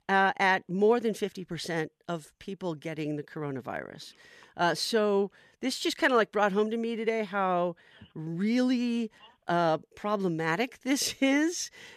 uh, at more than fifty percent of people getting the coronavirus. Uh, so this just kind of like brought home to me today how really uh, problematic this is